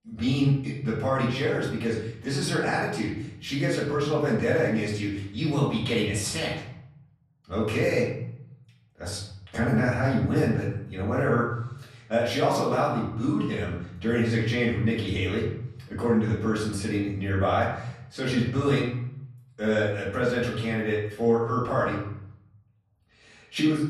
being the party chairs because this is her attitude. She gets a personal vendetta against you. You won't be getting a cent. Okay. That's kind of not how you win, but, you know, whatever. Uh, she also loudly booed him during his exchange with Nikki Haley, according to the person sitting nearby. So she's booing uh, a presidential candidate for her party. She was.